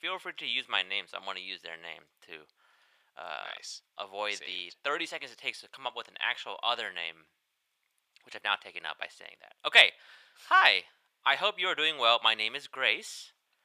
free to use my name. So I'm going to use their name to uh, nice. avoid the it. 30 seconds it takes to come up with an actual other name, which I've now taken up by saying that. Okay. Hi. I hope you are doing well. My name is Grace.